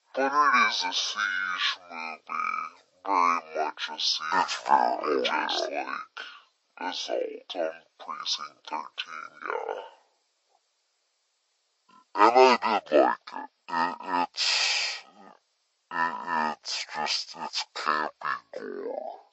but it is a siege movie, very much a siege. It's very, movie. Oh, just yeah. like assault on precinct 13, yeah. And I did like it, it it's it, it's just it's campy gore,